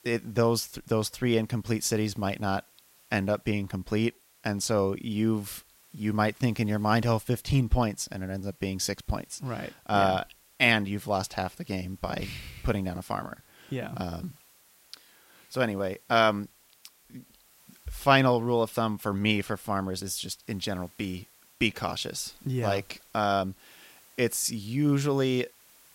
th- those three incomplete cities might not end up being complete, and so you've you might think in your mind, "Oh, fifteen points," and it ends up being six points, right? Uh, yeah. And you've lost half the game by putting down a farmer. Yeah. Um, so anyway, um, final rule of thumb for me for farmers is just in general, be be cautious. Yeah, like um, it's usually.